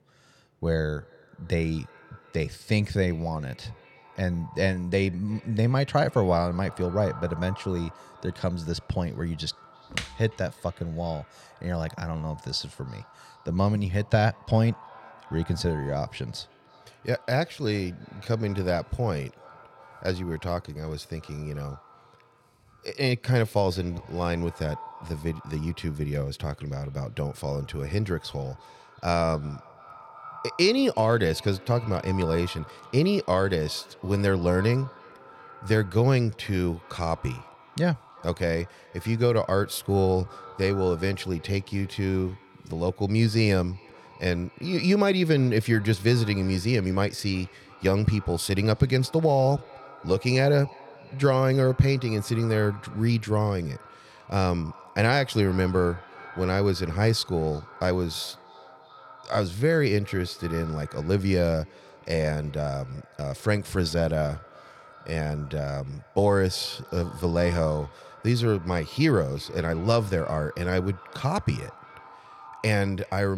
where they they think they want it, and and they they might try it for a while and it might feel right, but eventually there comes this point where you just hit that fucking wall and you're like i don't know if this is for me the moment you hit that point reconsider your options yeah actually coming to that point as you were talking i was thinking you know it, it kind of falls in line with that the video the youtube video i was talking about about don't fall into a hendrix hole um any artist because talking about emulation any artist when they're learning they're going to copy yeah Okay, if you go to art school, they will eventually take you to the local museum, and you, you might even, if you're just visiting a museum, you might see young people sitting up against the wall, looking at a drawing or a painting and sitting there redrawing it. Um, and I actually remember when I was in high school, I was, I was very interested in like Olivia and um, uh, Frank Frazetta and um, Boris Vallejo. These are my heroes, and I love their art, and I would copy it. And I